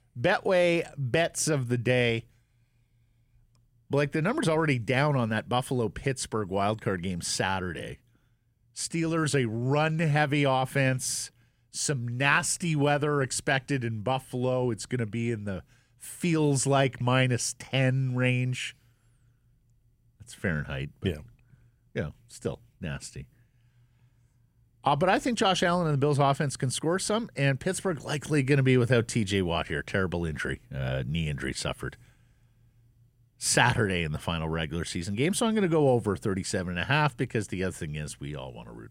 Betway bets of the day. Like the numbers already down on that Buffalo Pittsburgh wildcard game Saturday. Steelers, a run heavy offense. Some nasty weather expected in Buffalo. It's gonna be in the feels like minus ten range. Fahrenheit. But, yeah. Yeah, still nasty. Uh but I think Josh Allen and the Bills offense can score some and Pittsburgh likely going to be without TJ Watt here, terrible injury. Uh, knee injury suffered Saturday in the final regular season game, so I'm going to go over 37 and a half because the other thing is we all want to